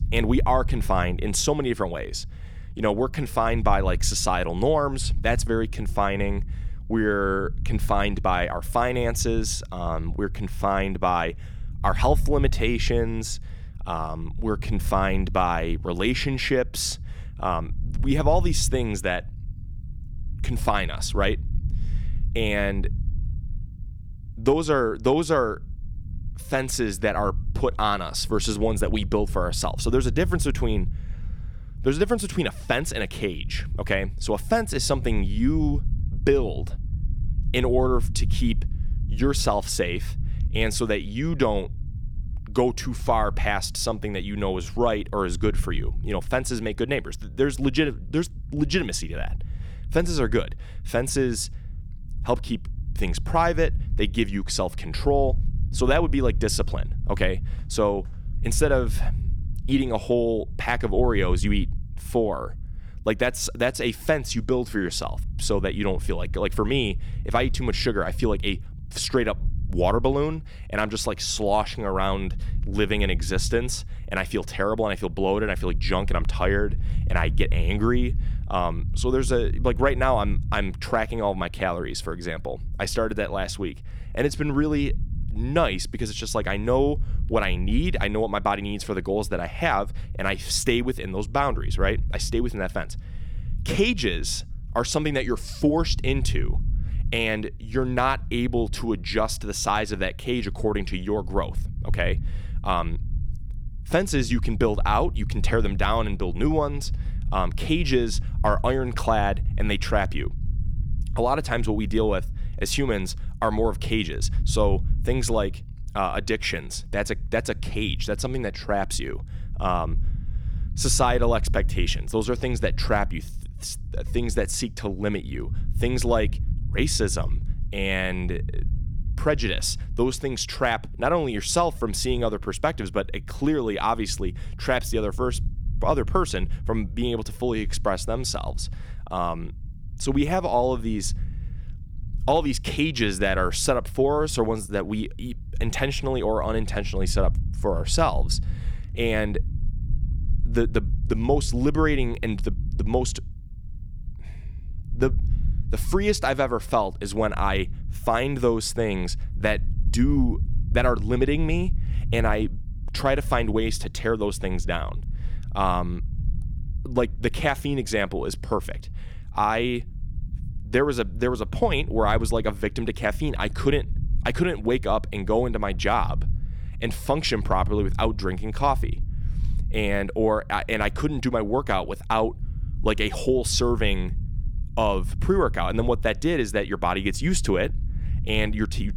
and we are confined in so many different ways. You know, we're confined by like societal norms, that's very confining. We're confined by our finances, um, we're confined by our health limitations, um, we're confined by relationships. Um, we have all these things that confine us, right? and those are those are fences that are put on us versus ones that we build for ourselves. So there's a difference between there's a difference between a fence and a cage, okay? So a fence is something you build in order to keep yourself safe and so that you don't go too far past something that you know is right or is good for you. You know, fences make good neighbors. There's legit, there's legitimacy to that. Fences are good. Fences help keep things private they give you self control so that would be like discipline okay so instead of eating a whole pack of oreos you eat 4 like that's that's a fence you build for yourself so that you don't feel like like for me if i eat too much sugar i feel like a Straight up water balloon, and I'm just like sloshing around, living in an existence, and I feel terrible, and I feel bloated, and I feel like junk, and I'm tired, and I get angry. Um, so there's a like right now, I'm I'm tracking all of my calories, for example. I started that last week, and it's been really nice because it's just like I know what I need, I know what my body needs for the goals that I have, and I stay within those boundaries, right? I stay within that fence. Cages are something that you're forced into. And you're not able to adjust the size of that cage according to your growth. Okay, um, fences you can build out, you can tear them down and build new ones. Um, cages are ironclad and they trap you. A lot of times, what we deal with as humans are more of cages. So things like uh, addictions—that's a—that's a cage. That's something that traps you. Um, societal expectations; those are things that trap you. Th- th- th- things that seek to limit you. Things like racism and prejudice those things trap not only yourself from seeing other perspectives but it clearly obviously traps the other first other person from being able to fully express themselves um, so we have all of these all of these cages that are set up for us or ones that we intentionally or unintentionally set up for ourselves and the the the most liberating and the the most the The freest I've ever felt is when I find those things that do that are limiting me, and I try to find ways to tear those things down. Um, Like the caffeine example is perfect. I there was a there was a point where I was like a victim to caffeine. I couldn't I couldn't wake up and go into my job and function properly without drinking coffee, and or and I couldn't do my workout without like a whole serving. Of pre-workout, and then what that did is that your body gets used to it, and you're t- you